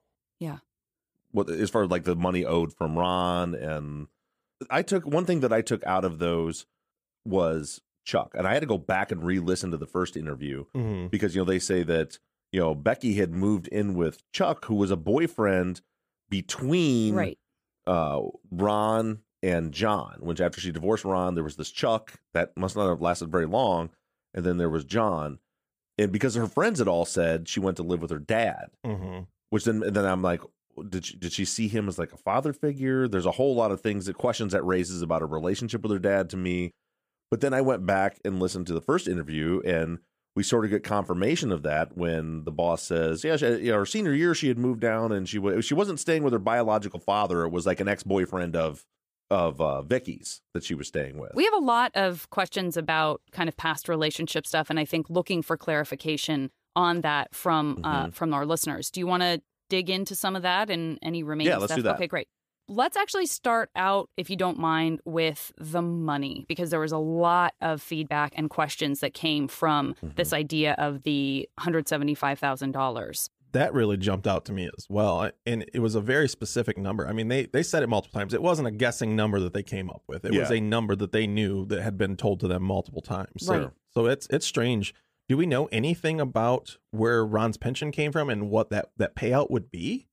Yeah. What well, as far as like the money owed from Ron and I took one thing that I took out of those was Chuck, and I had to go back and re-listen to the first interview mm-hmm. because you know they say that you know Becky had moved in with Chuck, who was a boyfriend between right. uh, Ron and John, which after she divorced Ron, there was this Chuck that must not have lasted very long, and then there was John. And because her friends had all said she went to live with her dad, mm-hmm. which then then I'm like, did she, did she see him as like a father figure? There's a whole lot of things that questions that raises about a relationship with her dad to me. But then I went back and listened to the first interview, and we sort of get confirmation of that when the boss says, yeah, our yeah, senior year she had moved down, and she was she wasn't staying with her biological father; it was like an ex boyfriend of. Of uh, Vicky's that she was staying with. We have a lot of questions about kind of past relationship stuff, and I think looking for clarification on that from mm-hmm. uh, from our listeners. Do you want to dig into some of that and any remaining stuff? Yeah, let's stuff? do that. Okay, great. Let's actually start out, if you don't mind, with the money because there was a lot of feedback and questions that came from mm-hmm. this idea of the one hundred seventy five thousand dollars that really jumped out to me as well and it was a very specific number i mean they they said it multiple times it wasn't a guessing number that they came up with it yeah. was a number that they knew that had been told to them multiple times right. so, so it's it's strange do we know anything about where ron's pension came from and what that that payout would be